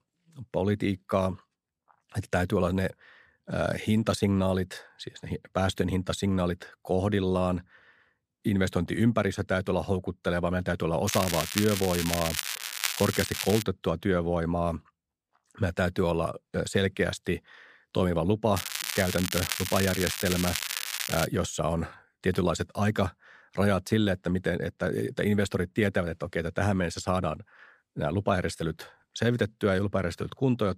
politiikkaa. Että täytyy olla ne hintasignaalit, siis ne päästön hintasignaalit kohdillaan. Investointiympäristö täytyy olla houkutteleva, meidän täytyy olla osaavaa työvoimaa korkeasti koulutettua työvoimaa. Meillä täytyy olla selkeästi toimiva lupakäytäntö, lupajärjestelmä, jossa on tietynlaiset aika rajat sille, että, miten, että, että, investorit tietävät, että okei, että tähän mennessä saadaan nämä lupajärjestelyt selvitettyä ja lupajärjestelyt kuntoon,